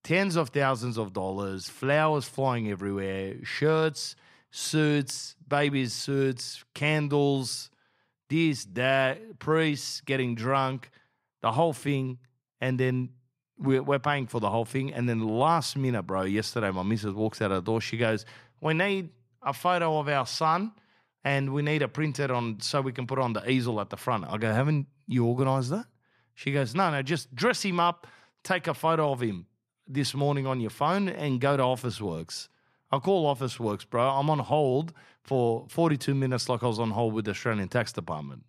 tens of thousands of dollars, flowers flying everywhere, shirts, suits, baby's suits, candles, this, that, priests getting drunk, the whole thing, and then we're paying for the whole thing and then last minute bro yesterday my missus walks out of the door she goes we need a photo of our son and we need a printed on so we can put on the easel at the front i go haven't you organised that she goes no no just dress him up take a photo of him this morning on your phone and go to office works i call office works bro i'm on hold for 42 minutes like i was on hold with the australian tax department